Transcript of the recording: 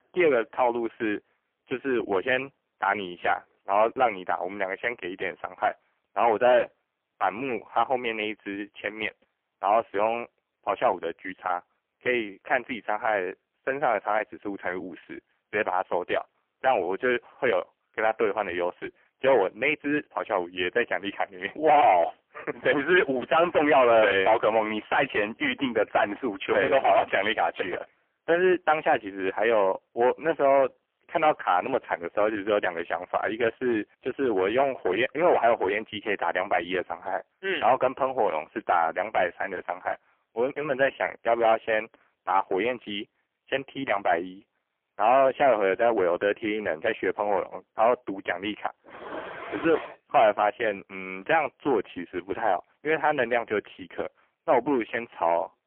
第二个套路是，就是我先打你一下，然后让你打，我们两个先给一点伤害，然后我在板木它后面那一只千面，然后使用咆哮五的狙差，可以看自己伤害身上的伤害指数乘以五十。直接把它收掉，这样我就会有跟他兑换的优势。结果我那支咆哮舞也在奖励卡里面。哇、wow, ，等于是五张重要的宝可梦，你赛前预定的战术全部都跑到奖励卡去了。但是当下其实还有，我那时候看到卡那么惨的时候，其实有两个想法，一个是就是我用火焰，因为我还有火焰机可以打两百一的伤害，嗯，然后跟喷火龙是打两百三的伤害。我原本在想要不要先打火焰机，先 T 两百一。然后下一个回合在维欧德天一能，在学喷火龙，然后赌奖励卡。可是后来发现，嗯，这样做其实不太好，因为它能量就七克那我不如先朝